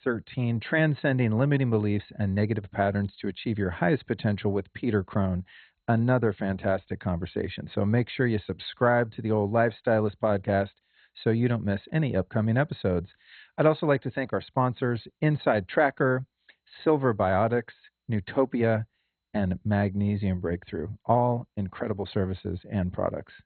transcending limiting beliefs and negative patterns to achieve your highest potential with Peter Crone. Another fantastic conversation. So make sure you subscribe to the Old Lifestyleist podcast so you don't miss any upcoming episodes. I'd also like to thank our sponsors: Inside Tracker, Silver Biotics, Nutopia, and Magnesium Breakthrough—all incredible services and products.